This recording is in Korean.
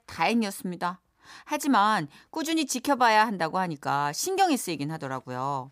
다행이었습니다. 하지만 꾸준히 지켜봐야 한다고 하니까 신경이 쓰이긴 하더라고요.